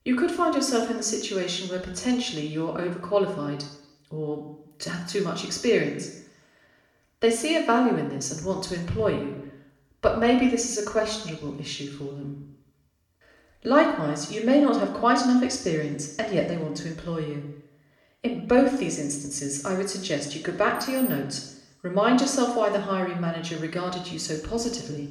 You could find yourself in the situation where potentially you're overqualified or to have too much experience. They see a value in this and want to employ you, but maybe this is a questionable issue for them. Likewise, you may not have quite enough experience and yet they want to employ you. In both these instances, I would suggest you go back to your notes, remind yourself why the hiring manager regarded you so positively,